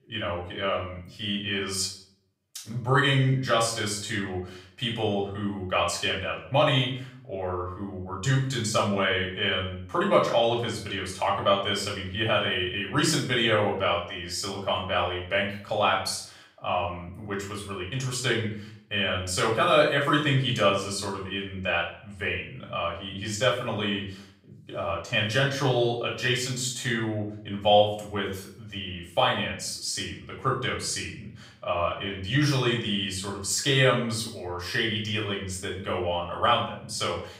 You know, um, he is bringing justice to people who got scammed out of money or who were duped in some way. And pretty much all of his videos talk about this. I mean, he had a, a recent video about the Silicon Valley bank collapse, um, which was really interesting. And so, kind of, everything he does is sort of in that vein. Uh, he, he's definitely. Uh, tangential, adjacent to, involved with the finance scene, the crypto scene, uh, and usually the sort of scams or shady dealings that go on around them. So